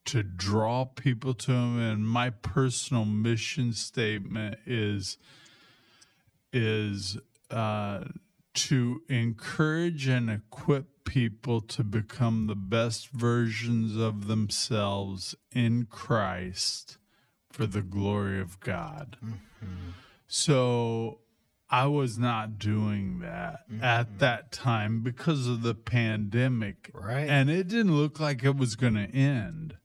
to draw people to him. And my personal mission statement is is uh, to encourage and equip people to become the best versions of themselves in Christ for the glory of God. Mm-hmm. So I was not doing that mm-hmm. at that time because of the pandemic, right. and it didn't look like it was going to end.